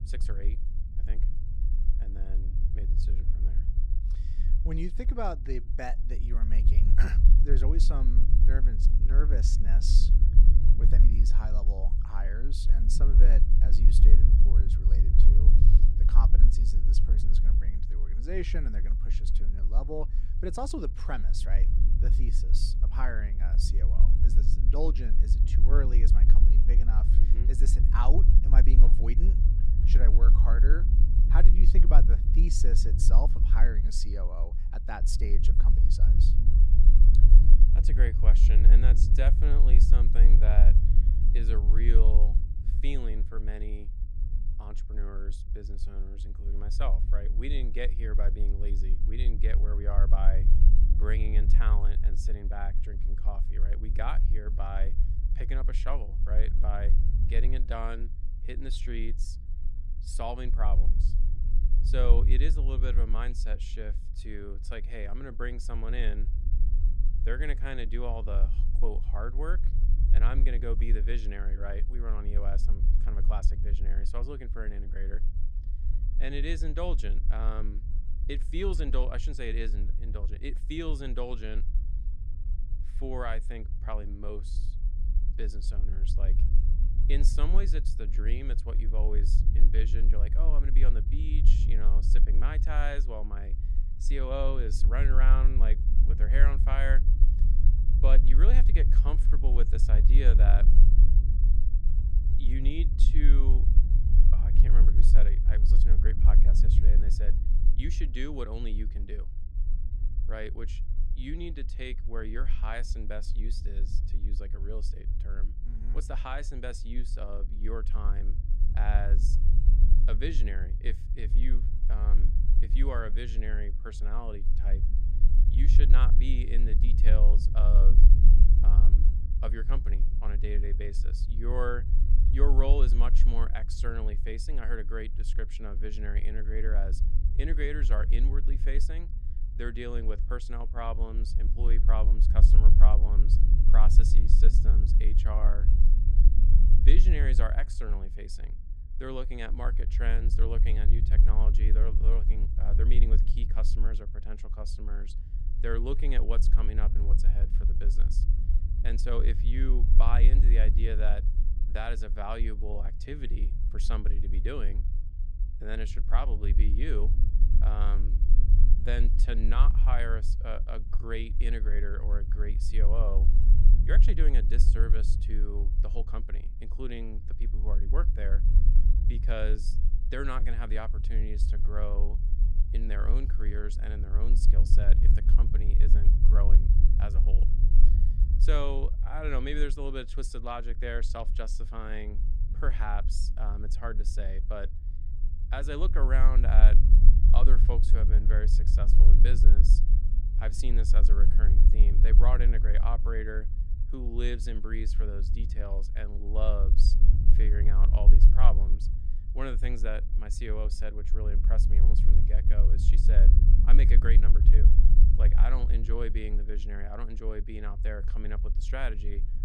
six or eight, I think. And then made the decision from there. When you think about the bet that you are making, there's always some nervin- nervousness with any of these high level hires. And some of it, as you stated before, is related to the competencies that this person is going to bring into the organization and they're going to push us to a new level. But it's also the premise, right? The thesis of hiring a COO. Is this indulgent? Is it too early? Is my company big enough? Mm-hmm. Is this an out? Am I being avoidant? Should I work harder? How did you think about the thesis itself of hiring a COO at that stage of company size? That's a great question. And that's definitely something that is a real feeling for many entrepreneurs, business owners, including myself, right? We didn't get here by being lazy. We didn't get where we are by bringing in talent and sitting back drinking coffee, right? We got here by picking up a shovel, right? By getting it done, hitting the streets. Solving problems. So it is a little bit of a mindset shift to it's like, hey, I'm going to bring someone in. They're going to kind of do all the quote hard work and I'm going to go be the visionary, right? We run on EOS. I'm kind of a classic visionary. So I was looking for an integrator and it is indulgent. Um, it feels indulgent. I shouldn't say it isn't in- indulgent. It feels indulgent for, I think, probably most business owners. Like, in some ways it's the dream it's what you've always envisioned you're like oh i'm going to be on the beach you know sipping mai tais while my coo is running around like with her hair on fire but you really have to get comfortable with this idea that you need to oh, i can't remember who said it i was listening to a great podcast yesterday and they said you should do what only you can do right which you need to take where your highest and best use is to use like a real estate term. Mm-hmm. What's the highest and best use of your time as a visionary? if If you um, if you are a visionary personality type, you should not be in the details of um, of your company on a day to-day basis. your Your role is much more externally facing. I heard a great description of visionary integrator as integrators are inwardly facing. They're dealing with personnel problems, employee problems, customer problems, processes, systems, HR. Visionaries are externally facing. They're looking at market trends. They're looking at new technology. They're, they're looking, uh, they're meeting with key customers or potential customers. They're looking at what's coming up and what's ahead for the business. And so if you buy into the idea that that is a valuable activity for somebody to be doing, and then it should probably be you, um, then to not hire a, a great integrator or a great COO you're actually doing a disservice to the whole company including the people who already work there because they're not going to have the opportunities to grow in their own careers and in their own skill set if the company isn't growing as a whole so i don't know maybe there's a little bit of twisted logic there self-justifying perhaps um, it's hard to say but as i look around at other folks who have been very successful in business, I've seen this as a recurring theme. They brought in a great operator who lives and breathes for those details and loves figuring out all these problems. One of the things that my COO said, which really impressed me almost from the get go, is she said, I make a great number two. Like, I don't enjoy being the visionary, I don't enjoy being out there coming up with the strategy.